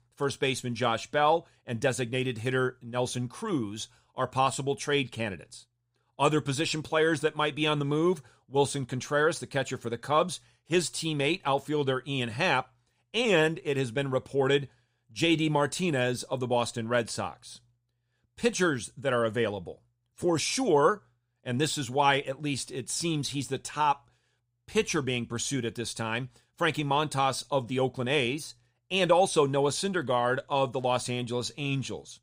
First baseman Josh Bell and designated hitter Nelson Cruz are possible trade candidates. Other position players that might be on the move Wilson Contreras, the catcher for the Cubs, his teammate, outfielder Ian Happ, and it has been reported, JD Martinez of the Boston Red Sox. Pitchers that are available for sure, and this is why at least it seems he's the top pitcher being pursued at this time, Frankie Montas of the Oakland A's. And also Noah Sindergaard of the Los Angeles Angels.